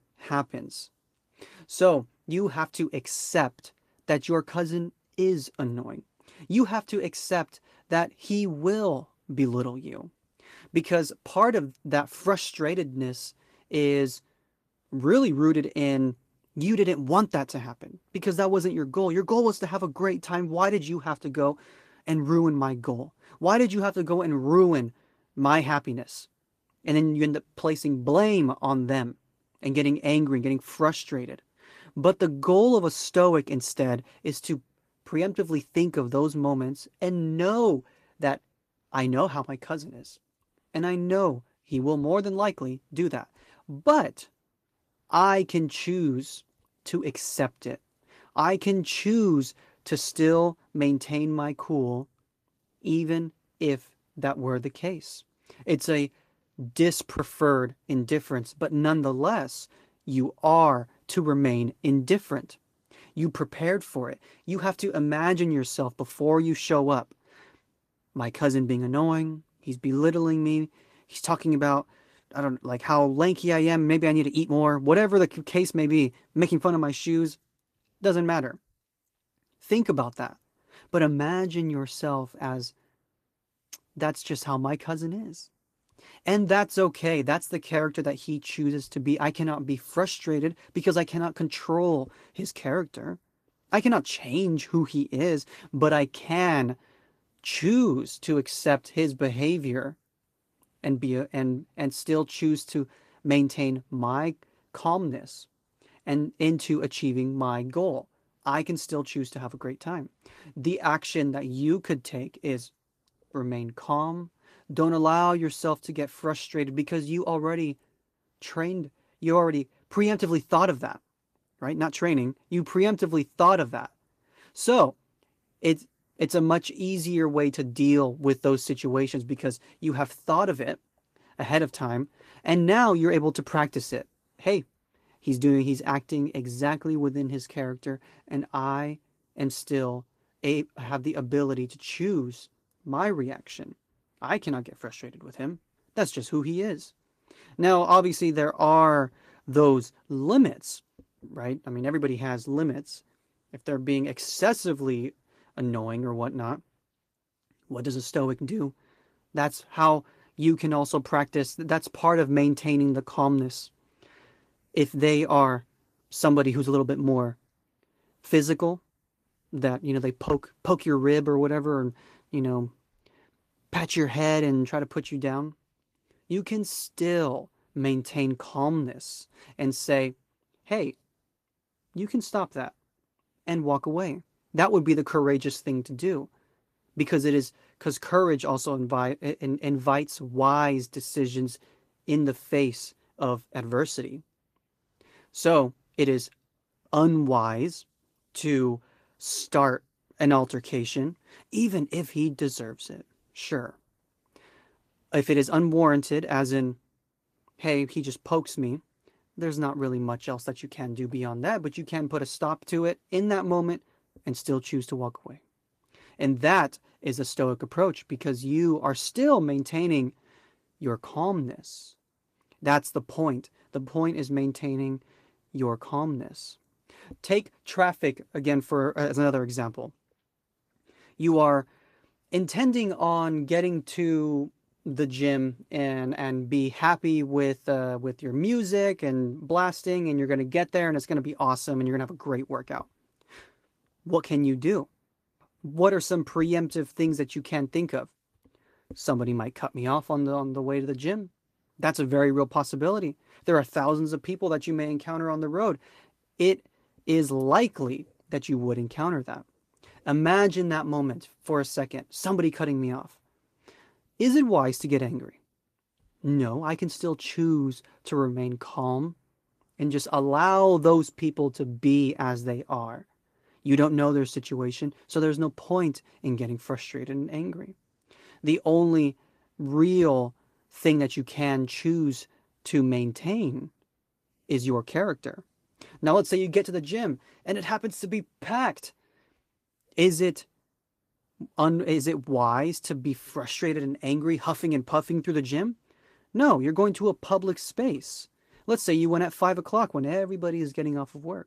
happens. So, you have to accept that your cousin is annoying. You have to accept that he will belittle you because part of that frustratedness is really rooted in you didn't want that to happen because that wasn't your goal. Your goal was to have a great time. Why did you have to go and ruin my goal? Why did you have to go and ruin my happiness? And then you end up placing blame on them and getting angry and getting frustrated. But the goal of a stoic instead is to preemptively think of those moments and know that I know how my cousin is. And I know he will more than likely do that. But I can choose to accept it. I can choose to still maintain my cool, even if that were the case. It's a dispreferred indifference, but nonetheless, you are to remain indifferent. You prepared for it. You have to imagine yourself before you show up. My cousin being annoying. He's belittling me. He's talking about, I don't know, like how lanky I am. Maybe I need to eat more. Whatever the case may be, making fun of my shoes, doesn't matter. Think about that. But imagine yourself as that's just how my cousin is. And that's okay. That's the character that he chooses to be. I cannot be frustrated because I cannot control his character. I cannot change who he is, but I can choose to accept his behavior, and be a, and and still choose to maintain my calmness, and into achieving my goal. I can still choose to have a great time. The action that you could take is remain calm don't allow yourself to get frustrated because you already trained you already preemptively thought of that right not training you preemptively thought of that so it's it's a much easier way to deal with those situations because you have thought of it ahead of time and now you're able to practice it hey he's doing he's acting exactly within his character and i am still a have the ability to choose my reaction i cannot get frustrated with him that's just who he is now obviously there are those limits right i mean everybody has limits if they're being excessively annoying or whatnot what does a stoic do that's how you can also practice that's part of maintaining the calmness if they are somebody who's a little bit more physical that you know they poke poke your rib or whatever and you know Pat your head and try to put you down. You can still maintain calmness and say, "Hey, you can stop that," and walk away. That would be the courageous thing to do, because it is because courage also invi- in- invites wise decisions in the face of adversity. So it is unwise to start an altercation, even if he deserves it sure if it is unwarranted as in hey he just pokes me there's not really much else that you can do beyond that but you can put a stop to it in that moment and still choose to walk away and that is a stoic approach because you are still maintaining your calmness that's the point the point is maintaining your calmness take traffic again for as uh, another example you are Intending on getting to the gym and, and be happy with uh, with your music and blasting, and you're going to get there and it's going to be awesome and you're going to have a great workout. What can you do? What are some preemptive things that you can think of? Somebody might cut me off on the, on the way to the gym. That's a very real possibility. There are thousands of people that you may encounter on the road. It is likely that you would encounter that. Imagine that moment for a second, somebody cutting me off. Is it wise to get angry? No, I can still choose to remain calm and just allow those people to be as they are. You don't know their situation, so there's no point in getting frustrated and angry. The only real thing that you can choose to maintain is your character. Now, let's say you get to the gym and it happens to be packed. Is it, un- is it wise to be frustrated and angry, huffing and puffing through the gym? No, you're going to a public space. Let's say you went at five o'clock when everybody is getting off of